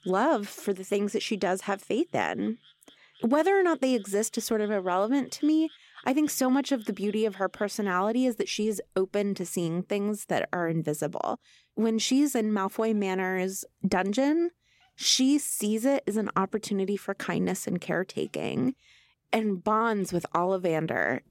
love for the things that she does have faith in whether or not they exist is sort of irrelevant to me i think so much of the beauty of her personality is that she is open to seeing things that are invisible when she's in malfoy manor's dungeon she sees it as an opportunity for kindness and caretaking and bonds with olivander